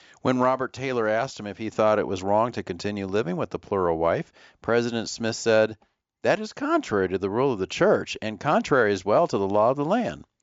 When Robert Taylor asked him if he thought it was wrong to continue living with the plural wife, President Smith said, That is contrary to the rule of the church and contrary as well to the law of the land